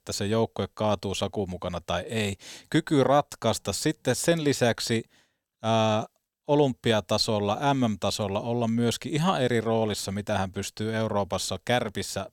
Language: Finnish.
se joukkue kaatuu saku mukana tai ei. Kyky ratkaista sitten sen lisäksi ää, olympiatasolla, MM-tasolla olla myöskin ihan eri roolissa, mitä hän pystyy Euroopassa kärpissä